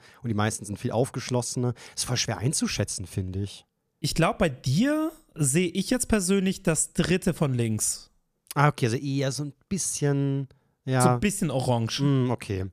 und die meisten sind viel aufgeschlossener? Ist voll schwer einzuschätzen, finde ich. Ich glaube, bei dir sehe ich jetzt persönlich das dritte von links. Ah, okay, also eher so ein bisschen. Ja. So ein bisschen orange. Mm, okay.